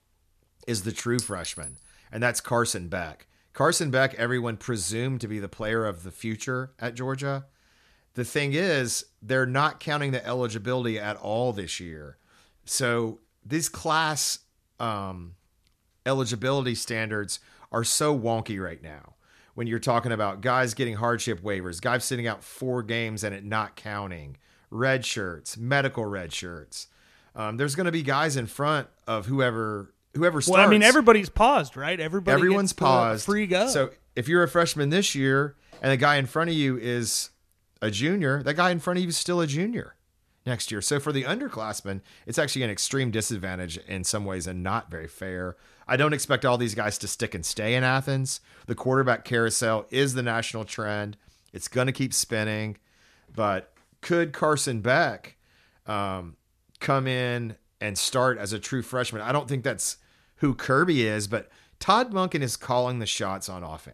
is the true freshman, and that's Carson Beck. Carson Beck, everyone presumed to be the player of the future at Georgia. The thing is, they're not counting the eligibility at all this year. So these class um, eligibility standards are so wonky right now when you're talking about guys getting hardship waivers, guys sitting out four games and it not counting, red shirts, medical red shirts. Um, there's going to be guys in front of whoever. Whoever starts, well, I mean, everybody's paused, right? Everybody. Everyone's gets paused. A free go. So, if you're a freshman this year, and the guy in front of you is a junior, that guy in front of you is still a junior next year. So, for the underclassmen, it's actually an extreme disadvantage in some ways and not very fair. I don't expect all these guys to stick and stay in Athens. The quarterback carousel is the national trend. It's going to keep spinning, but could Carson Beck um, come in and start as a true freshman? I don't think that's. Who Kirby is, but Todd Munkin is calling the shots on